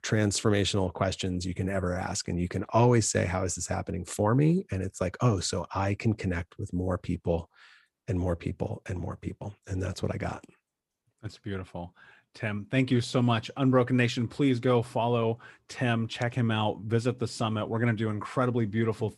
transformational questions you can ever ask. And you can always say, How is this happening for me? And it's like, Oh, so I can connect with more people and more people and more people. And that's what I got. That's beautiful. Tim, thank you so much. Unbroken Nation, please go follow Tim, check him out, visit the summit. We're going to do incredibly beautiful